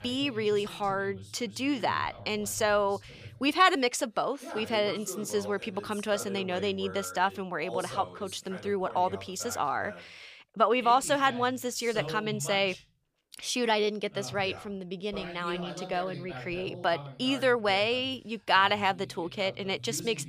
be really hard to do that. And so we've had a mix of both. We've had instances where people come to us and they know they need this stuff, and we're able to help coach them through what all the pieces are. But we've also had ones this year that come and say, shoot, I didn't get this right from the beginning. Now I need to go and recreate. But either way, you've got to have the toolkit, and it just makes